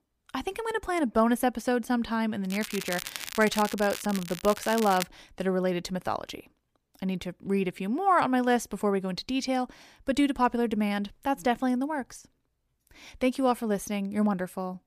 I think I'm going to plan a bonus episode sometime in the near future where I talk about some of the books I love that are related to mythology. I need to read a few more on my list before we go into detail, but due to popular demand, that's definitely in the works. Thank you all for listening. You're wonderful.